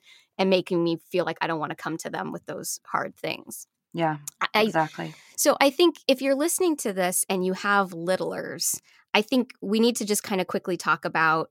and making me feel like I don't want to come to them with those hard things yeah exactly. I, so I think if you're listening to this and you have littlers, I think we need to just kind of quickly talk about,